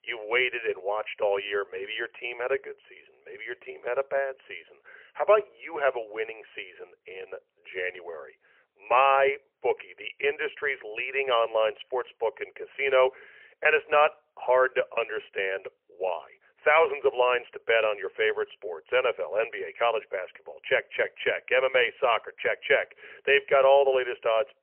You've waited and watched all year. Maybe your team had a good season. Maybe your team had a bad season. How about you have a winning season in January? My bookie, the industry's leading online sports book and casino. And it's not hard to understand why. Thousands of lines to bet on your favorite sports NFL, NBA, college basketball, check, check, check, MMA, soccer, check, check. They've got all the latest odds.